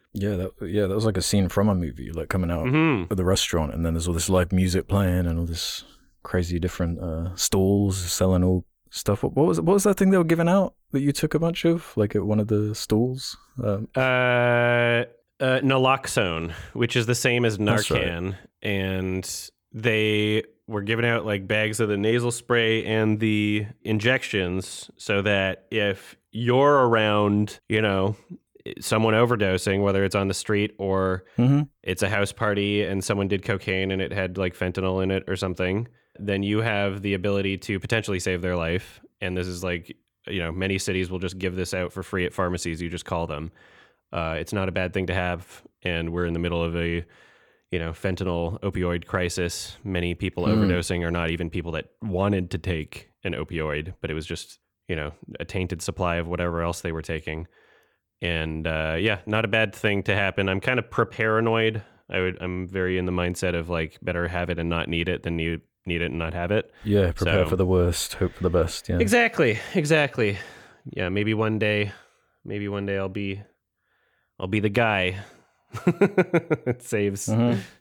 Yeah, that, yeah, that was like a scene from a movie, like coming out mm-hmm. of the restaurant, and then there's all this live music playing and all this crazy different uh, stalls selling all stuff. What was what was that thing they were giving out that you took a bunch of, like, at one of the stalls? Um, uh, uh, naloxone, which is the same as Narcan, right. and they were giving out like bags of the nasal spray and the injections, so that if you're around, you know. Someone overdosing, whether it's on the street or mm-hmm. it's a house party and someone did cocaine and it had like fentanyl in it or something, then you have the ability to potentially save their life. And this is like, you know, many cities will just give this out for free at pharmacies. You just call them. Uh, it's not a bad thing to have. And we're in the middle of a, you know, fentanyl opioid crisis. Many people mm. overdosing are not even people that wanted to take an opioid, but it was just, you know, a tainted supply of whatever else they were taking. And uh yeah, not a bad thing to happen. I'm kind of paranoid I would. I'm very in the mindset of like better have it and not need it than you need it and not have it. Yeah, prepare so. for the worst, hope for the best. Yeah, exactly, exactly. Yeah, maybe one day, maybe one day I'll be, I'll be the guy that saves uh-huh.